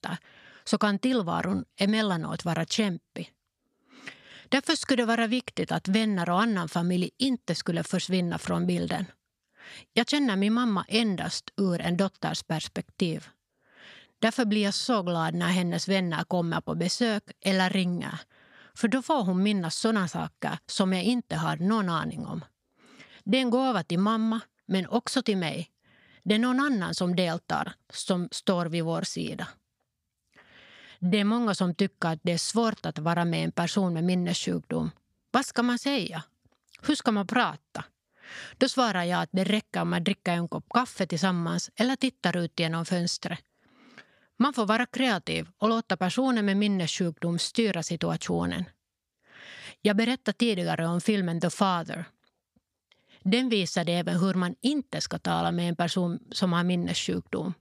så kan tillvaron emellanåt vara kämpig. Därför skulle det vara viktigt att vänner och annan familj inte skulle försvinna från bilden. Jag känner min mamma endast ur en dotters perspektiv. Därför blir jag så glad när hennes vänner kommer på besök eller ringer. För då får hon minnas sådana saker som jag inte har någon aning om. Det är en gåva till mamma, men också till mig det är någon annan som deltar, som står vid vår sida. Det är många som tycker att det är svårt att vara med en person med minnessjukdom. Vad ska man säga? Hur ska man prata? Då svarar jag att det räcker om man dricker en kopp kaffe tillsammans eller tittar ut genom fönstret. Man får vara kreativ och låta personen med minnessjukdom styra situationen. Jag berättade tidigare om filmen The Father. Den visade även hur man inte ska tala med en person som har minnessjukdom.